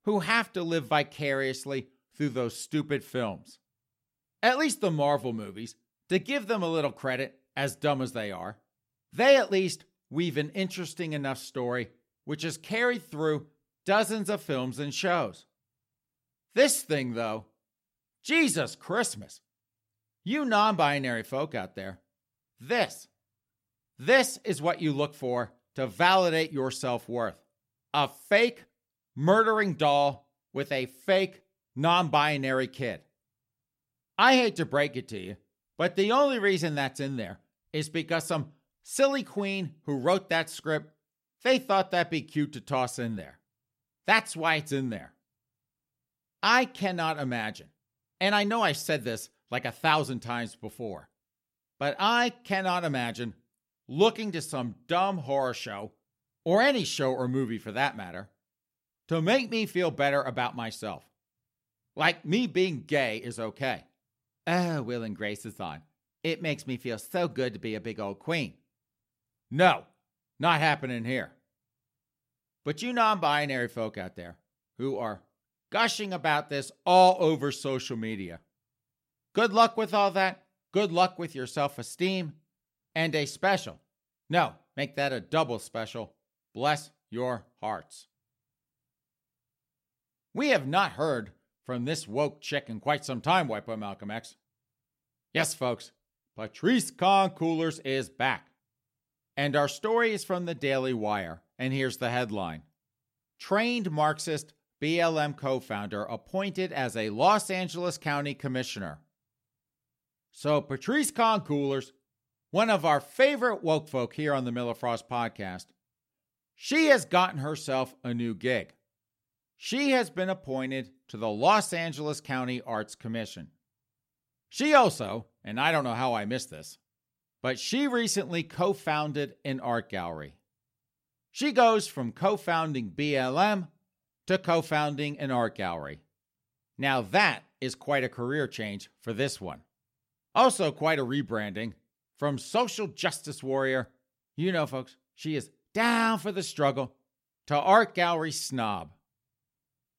who have to live vicariously through those stupid films. At least the Marvel movies, to give them a little credit, as dumb as they are, they at least weave an interesting enough story which is carried through dozens of films and shows this thing though jesus christmas you non-binary folk out there this this is what you look for to validate your self-worth a fake murdering doll with a fake non-binary kid i hate to break it to you but the only reason that's in there is because some silly queen who wrote that script they thought that'd be cute to toss in there that's why it's in there. I cannot imagine, and I know I said this like a thousand times before, but I cannot imagine looking to some dumb horror show, or any show or movie for that matter, to make me feel better about myself. Like me being gay is okay. Ah, oh, will and grace is on. It makes me feel so good to be a big old queen. No, not happening here but you non-binary folk out there who are gushing about this all over social media good luck with all that good luck with your self-esteem and a special no make that a double special bless your hearts. we have not heard from this woke chick in quite some time wipo malcolm x yes folks patrice kahn coolers is back and our story is from the daily wire. And here's the headline Trained Marxist BLM co founder appointed as a Los Angeles County Commissioner. So, Patrice Conkoolers, one of our favorite woke folk here on the Millifrost podcast, she has gotten herself a new gig. She has been appointed to the Los Angeles County Arts Commission. She also, and I don't know how I missed this, but she recently co founded an art gallery. She goes from co founding BLM to co founding an art gallery. Now, that is quite a career change for this one. Also, quite a rebranding from social justice warrior. You know, folks, she is down for the struggle to art gallery snob.